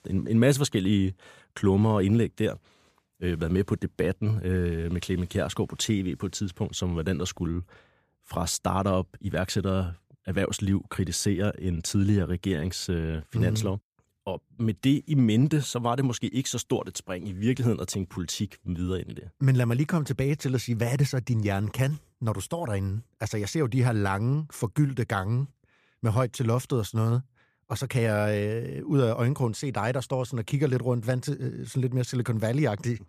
en masse forskellige klummer og indlæg der. Jeg har været med på debatten med Clemen Kjærsgaard på TV på et tidspunkt, som var den, der skulle fra startup, iværksætter, erhvervsliv kritisere en tidligere regerings og med det i mente, så var det måske ikke så stort et spring i virkeligheden at tænke politik videre end det. Men lad mig lige komme tilbage til at sige, hvad er det så, at din hjerne kan, når du står derinde? Altså, jeg ser jo de her lange, forgyldte gange med højt til loftet og sådan noget. Og så kan jeg øh, ud af øjenkronen se dig, der står sådan og kigger lidt rundt, vant til, øh, sådan lidt mere Silicon valley